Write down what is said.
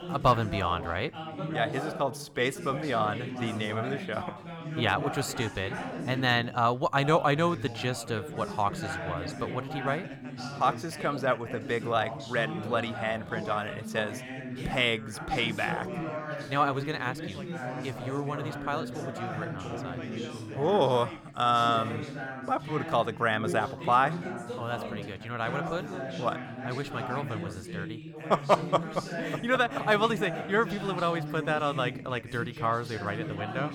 above and beyond, right? Yeah, his is called Space but Beyond, the name of the show. Yeah, which was stupid. And then uh, wh- I know I know the gist of what Hawks's was, but what did he write? Hawks's comes out with a big like red bloody handprint on it, and it says. Pegs payback. Now, I was going to ask you if you were one of these pilots, what would you have written on the side? Oh, um, I would have called it grandma's apple pie. Oh, that's pretty good. You know what I would have put? What I wish my girlfriend was this dirty. you know, that I will say, you're know, people who would always put that on like, like dirty cars, they would write it in the window.